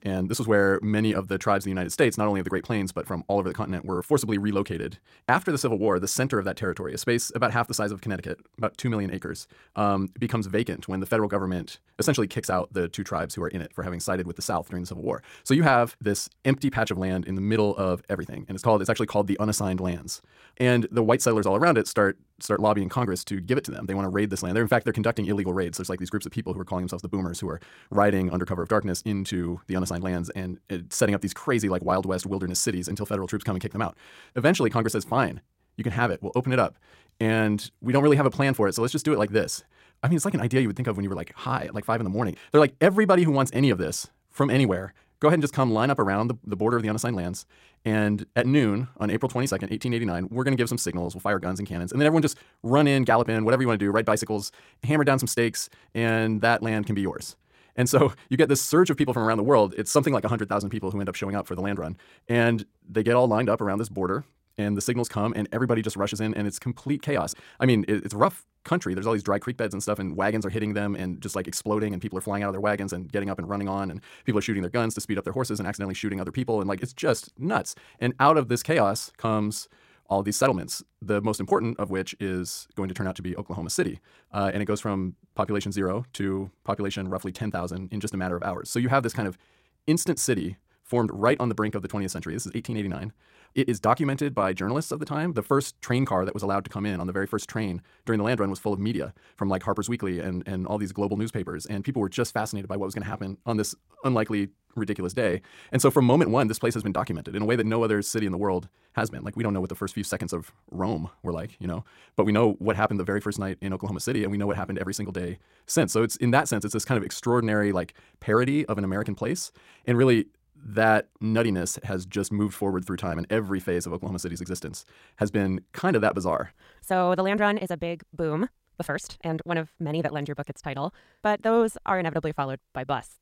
And this was where many of the tribes of the United States, not only of the Great Plains, but from all over the continent, were forcibly relocated. After the Civil War, the center of that territory, a space about half the size of Connecticut, about 2 million acres um, becomes vacant when the federal government essentially kicks out the two tribes who are in it for having sided with the south during the civil war so you have this empty patch of land in the middle of everything and it's called it's actually called the unassigned lands and the white settlers all around it start start lobbying congress to give it to them they want to raid this land they're in fact they're conducting illegal raids so there's like these groups of people who are calling themselves the boomers who are riding under cover of darkness into the unassigned lands and setting up these crazy like wild west wilderness cities until federal troops come and kick them out eventually congress says fine you can have it we'll open it up and we don't really have a plan for it so let's just do it like this I mean, it's like an idea you would think of when you were like high at like five in the morning. They're like, everybody who wants any of this from anywhere, go ahead and just come line up around the, the border of the unassigned lands. And at noon on April 22nd, 1889, we're going to give some signals. We'll fire guns and cannons. And then everyone just run in, gallop in, whatever you want to do, ride bicycles, hammer down some stakes, and that land can be yours. And so you get this surge of people from around the world. It's something like 100,000 people who end up showing up for the land run. And they get all lined up around this border, and the signals come, and everybody just rushes in, and it's complete chaos. I mean, it's rough. Country, there's all these dry creek beds and stuff, and wagons are hitting them and just like exploding, and people are flying out of their wagons and getting up and running on, and people are shooting their guns to speed up their horses and accidentally shooting other people, and like it's just nuts. And out of this chaos comes all these settlements, the most important of which is going to turn out to be Oklahoma City. Uh, and it goes from population zero to population roughly 10,000 in just a matter of hours. So you have this kind of instant city formed right on the brink of the 20th century. This is 1889. It is documented by journalists of the time. The first train car that was allowed to come in on the very first train during the land run was full of media from like Harper's Weekly and and all these global newspapers and people were just fascinated by what was going to happen on this unlikely Ridiculous day. And so, from moment one, this place has been documented in a way that no other city in the world has been. Like, we don't know what the first few seconds of Rome were like, you know, but we know what happened the very first night in Oklahoma City, and we know what happened every single day since. So, it's in that sense, it's this kind of extraordinary, like, parody of an American place. And really, that Nuttiness has just moved forward through time, and every phase of Oklahoma City's existence has been kind of that bizarre. So, the land run is a big boom, the first, and one of many that lend your book its title, but those are inevitably followed by